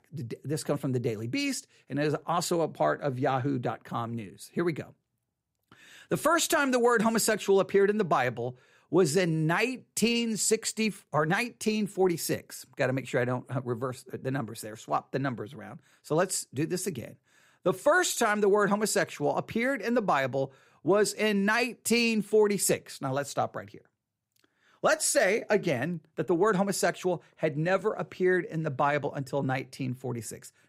This comes from the Daily Beast and is also a part of Yahoo.com news. Here we go. The first time the word homosexual appeared in the Bible was in 1960 or 1946. Got to make sure I don't reverse the numbers there, swap the numbers around. So let's do this again. The first time the word homosexual appeared in the Bible was in 1946. Now let's stop right here. Let's say again that the word homosexual had never appeared in the Bible until 1946.